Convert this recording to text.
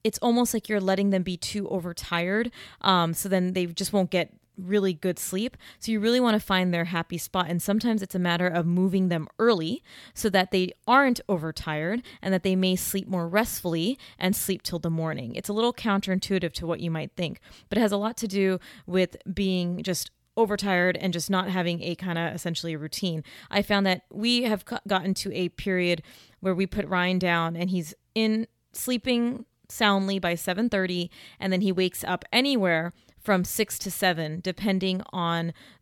it's almost like you're letting them be too overtired. Um, so then they just won't get really good sleep. So you really want to find their happy spot and sometimes it's a matter of moving them early so that they aren't overtired and that they may sleep more restfully and sleep till the morning. It's a little counterintuitive to what you might think, but it has a lot to do with being just overtired and just not having a kind of essentially a routine. I found that we have gotten to a period where we put Ryan down and he's in sleeping soundly by 7:30 and then he wakes up anywhere from six to seven, depending on